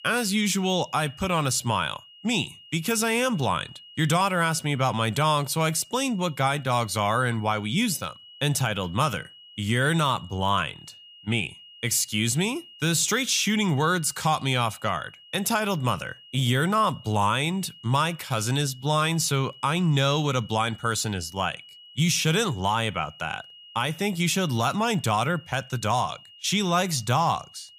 as usual, I put on a smile. Me, because I am blind. Your daughter asked me about my dog, so I explained what guide dogs are and why we use them. Entitled Mother. You're not blind. Me. Excuse me? The straight shooting words caught me off guard. Entitled Mother. You're not blind. My cousin is blind, so I know what a blind person is like. You shouldn't lie about that. I think you should let my daughter pet the dog. She likes dogs.